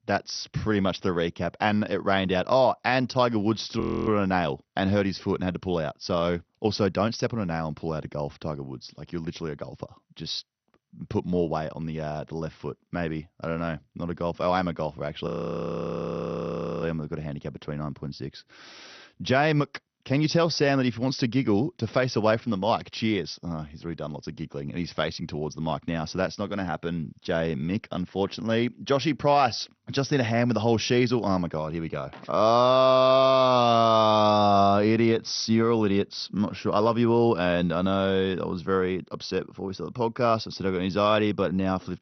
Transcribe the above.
That's pretty much the recap. And it rained out. Oh, and Tiger Woods stood on a nail and hurt his foot and had to pull out. So, also don't step on a nail and pull out a golf. Tiger Woods, like you're literally a golfer. Just put more weight on the uh, the left foot. Maybe I don't know. Not a golfer. Oh, I'm a golfer actually. I'm got a handicap between nine point six. Jay Mc. Can you tell Sam that if he wants to giggle to face away from the mic? Cheers. Oh, he's already done lots of giggling and he's facing towards the mic now. So that's not gonna happen. Jay Mick, unfortunately. Joshy Price, just need a hand with the whole sheasel. Oh my god, here we go. Oh idiots, you're all idiots. I'm not sure. I love you all, and I know I was very upset before we started the podcast. I said I've got anxiety, but now I